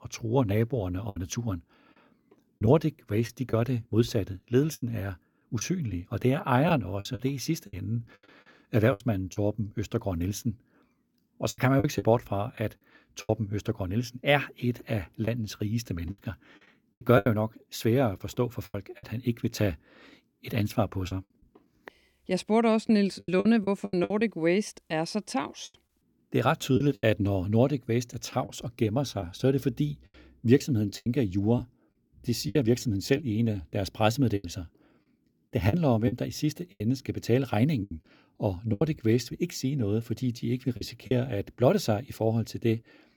og truer naboerne og naturen. Nordic West, de gør det modsatte. Ledelsen er usynlig, og det er ejeren også, og det er i sidste ende. Erhvervsmanden Torben Østergaard Nielsen, og så kan man jo ikke se bort fra, at Torben Østergaard Nielsen er et af landets rigeste mennesker. Det gør det jo nok sværere at forstå for folk, at han ikke vil tage et ansvar på sig. Jeg spurgte også Nils Lunde, hvorfor Nordic Waste er så tavs. Det er ret tydeligt, at når Nordic Waste er tavs og gemmer sig, så er det fordi virksomheden tænker i jure. Det siger virksomheden selv i en af deres pressemeddelelser. Det handler om, hvem der i sidste ende skal betale regningen og Nordic West vil ikke sige noget, fordi de ikke vil risikere at blotte sig i forhold til det